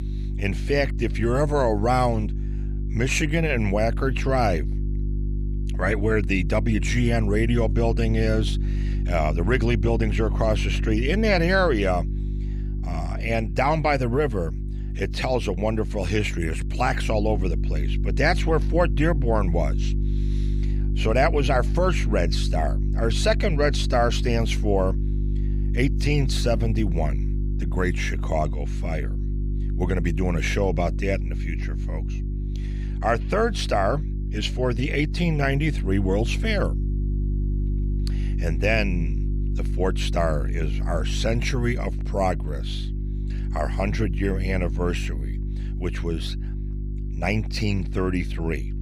In fact, if you're ever around Michigan and Wacker Drive, right where the WGN radio building is, uh, the Wrigley buildings are across the street, in that area uh, and down by the river. It tells a wonderful history. There's plaques all over the place. But that's where Fort Dearborn was. So that was our first red star. Our second red star stands for 1871, the Great Chicago Fire. We're going to be doing a show about that in the future, folks. Our third star is for the 1893 World's Fair. And then the fourth star is our century of progress. Our 100 year anniversary, which was 1933.